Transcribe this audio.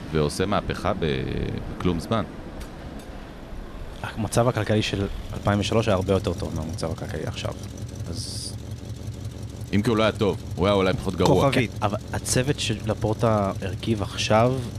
ועושה מהפכה בכלום ב- זמן. המצב הכלכלי של 2003 היה הרבה יותר טוב מהמצב הכלכלי עכשיו, אז... אם כי הוא לא היה טוב, הוא היה אולי פחות גרוע. כוכבית. הצוות שלפורטה הרכיב עכשיו